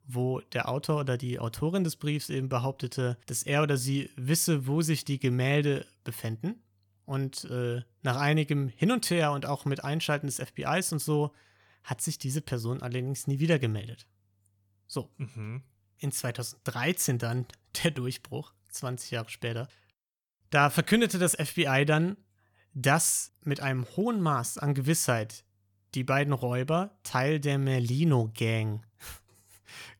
wo der Autor oder die Autorin des Briefs eben behauptete, dass er oder sie wisse, wo sich die Gemälde befänden. Und äh, nach einigem Hin und Her und auch mit Einschalten des FBIs und so, hat sich diese Person allerdings nie wieder gemeldet. So, mhm. in 2013 dann der Durchbruch, 20 Jahre später, da verkündete das FBI dann, dass mit einem hohen Maß an Gewissheit die beiden Räuber Teil der Merlino-Gang